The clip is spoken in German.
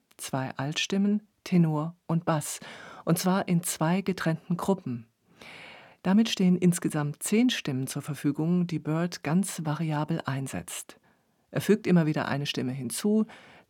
zwei Altstimmen, Tenor und Bass. Und zwar in zwei getrennten Gruppen. Damit stehen insgesamt zehn Stimmen zur Verfügung, die Bird ganz variabel einsetzt. Er fügt immer wieder eine Stimme hinzu,